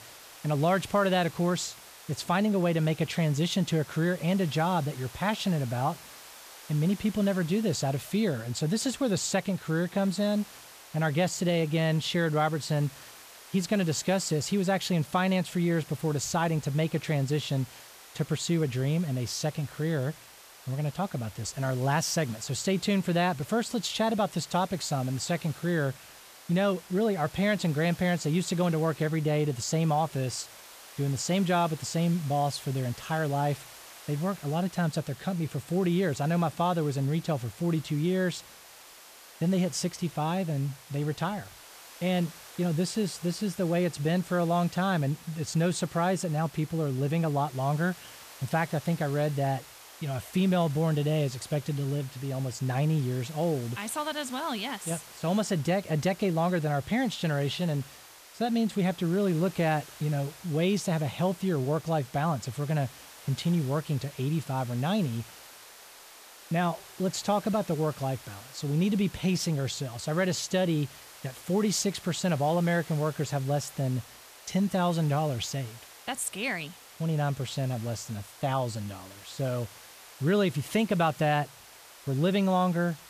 And a large part of that, of course, it's finding a way to make a transition to a career and a job that you're passionate about. And many people never do this out of fear. And so, this is where the second career comes in. And our guest today, again, Sherrod Robertson, he's gonna discuss this. He was actually in finance for years before deciding to make a transition to pursue a dream and a second career. And we're gonna talk about this in our last segment. So, stay tuned for that. But first, let's chat about this topic some in the second career. You know, really, our parents and grandparents, they used to go into work every day to the same office, doing the same job with the same boss for their entire life they'd work a lot of times at their company for 40 years. I know my father was in retail for 42 years. Then they hit 65 and they retire. And you know, this is this is the way it's been for a long time and it's no surprise that now people are living a lot longer. In fact, I think I read that, you know, a female born today is expected to live to be almost 90 years old. I saw that as well. Yes. Yep. So almost a, de- a decade longer than our parents' generation and so that means we have to really look at, you know, ways to have a healthier work-life balance if we're going to Continue working to 85 or 90. Now, let's talk about the work life balance. So, we need to be pacing ourselves. I read a study that 46% of all American workers have less than $10,000 saved. That's scary. 29% have less than $1,000. So, really, if you think about that, if we're living longer,